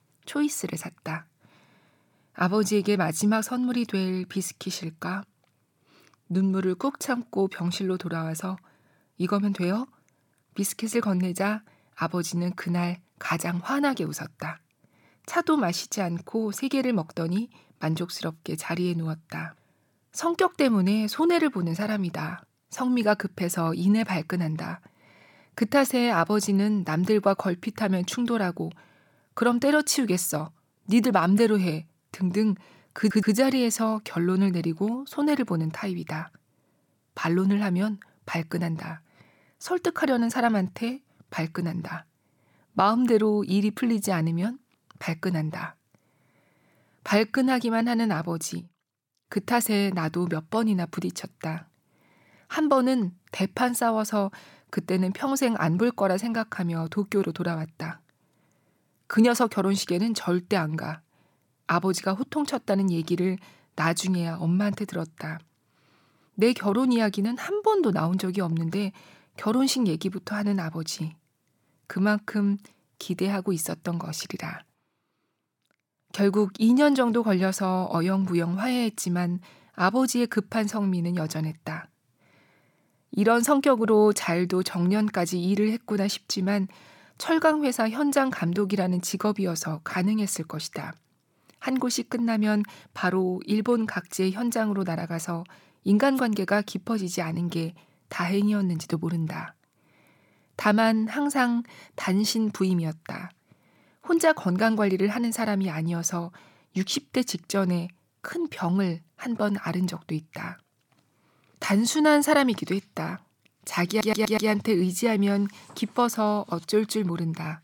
초이스를 샀다. 아버지에게 마지막 선물이 될 비스킷일까? 눈물을 꾹 참고 병실로 돌아와서 이거면 돼요. 비스킷을 건네자. 아버지는 그날 가장 환하게 웃었다. 차도 마시지 않고 세 개를 먹더니 만족스럽게 자리에 누웠다. 성격 때문에 손해를 보는 사람이다. 성미가 급해서 이내 발끈한다. 그 탓에 아버지는 남들과 걸핏하면 충돌하고, 그럼 때려치우겠어. 니들 맘대로 해. 등등 그 자리에서 결론을 내리고 손해를 보는 타입이다. 반론을 하면 발끈한다. 설득하려는 사람한테 발끈한다. 마음대로 일이 풀리지 않으면 발끈한다. 발끈하기만 하는 아버지. 그 탓에 나도 몇 번이나 부딪혔다. 한 번은 대판 싸워서 그때는 평생 안볼 거라 생각하며 도쿄로 돌아왔다. 그 녀석 결혼식에는 절대 안 가. 아버지가 호통쳤다는 얘기를 나중에야 엄마한테 들었다. 내 결혼 이야기는 한 번도 나온 적이 없는데 결혼식 얘기부터 하는 아버지. 그만큼 기대하고 있었던 것이리라. 결국 2년 정도 걸려서 어영부영 화해했지만 아버지의 급한 성미는 여전했다. 이런 성격으로 잘도 정년까지 일을 했구나 싶지만 철강회사 현장 감독이라는 직업이어서 가능했을 것이다. 한 곳이 끝나면 바로 일본 각지의 현장으로 날아가서 인간관계가 깊어지지 않은 게 다행이었는지도 모른다. 다만 항상 단신 부임이었다. 혼자 건강 관리를 하는 사람이 아니어서 60대 직전에 큰 병을 한번 앓은 적도 있다. 단순한 사람이기도 했다. 자기한테 의지하면 기뻐서 어쩔 줄 모른다.